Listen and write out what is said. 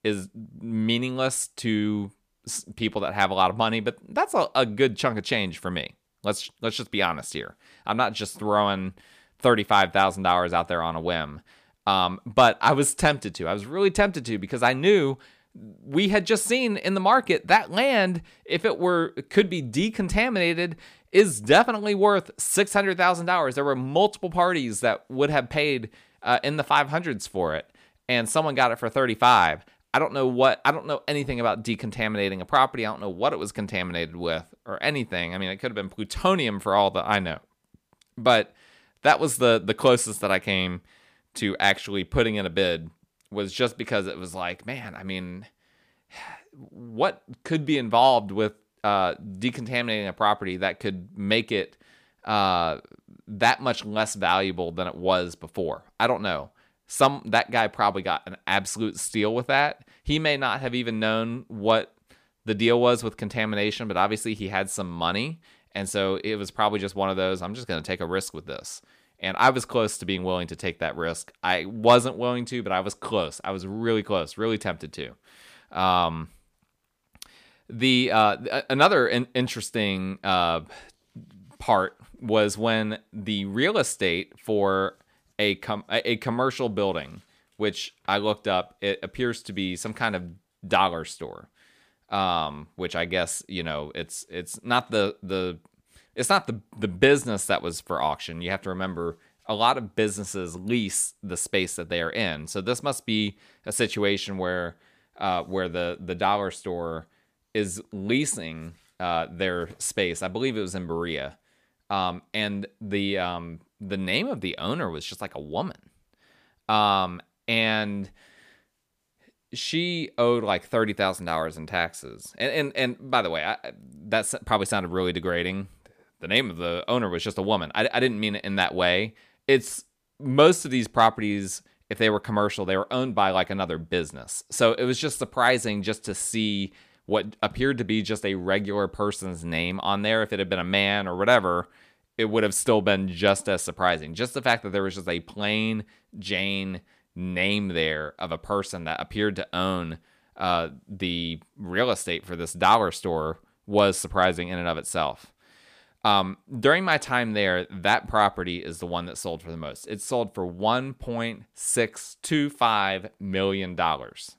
is meaningless to people that have a lot of money, but that's a, a good chunk of change for me. Let's let's just be honest here. I'm not just throwing thirty five thousand dollars out there on a whim, um, but I was tempted to. I was really tempted to because I knew. We had just seen in the market that land, if it were, could be decontaminated, is definitely worth six hundred thousand dollars. There were multiple parties that would have paid uh, in the five hundreds for it, and someone got it for thirty-five. I don't know what. I don't know anything about decontaminating a property. I don't know what it was contaminated with or anything. I mean, it could have been plutonium for all that I know. But that was the the closest that I came to actually putting in a bid. Was just because it was like, man. I mean, what could be involved with uh, decontaminating a property that could make it uh, that much less valuable than it was before? I don't know. Some that guy probably got an absolute steal with that. He may not have even known what the deal was with contamination, but obviously he had some money, and so it was probably just one of those. I'm just gonna take a risk with this. And I was close to being willing to take that risk. I wasn't willing to, but I was close. I was really close, really tempted to. Um, the uh, another in- interesting uh, part was when the real estate for a com- a commercial building, which I looked up, it appears to be some kind of dollar store, um, which I guess you know it's it's not the the. It's not the, the business that was for auction. You have to remember a lot of businesses lease the space that they are in. So this must be a situation where uh, where the, the dollar store is leasing uh, their space. I believe it was in Berea um, and the um, the name of the owner was just like a woman um, and she owed like thirty thousand dollars in taxes and, and and by the way, I, that probably sounded really degrading. The name of the owner was just a woman. I, I didn't mean it in that way. It's most of these properties, if they were commercial, they were owned by like another business. So it was just surprising just to see what appeared to be just a regular person's name on there. If it had been a man or whatever, it would have still been just as surprising. Just the fact that there was just a plain Jane name there of a person that appeared to own uh, the real estate for this dollar store was surprising in and of itself. Um, during my time there, that property is the one that sold for the most. It sold for one point six two five million dollars,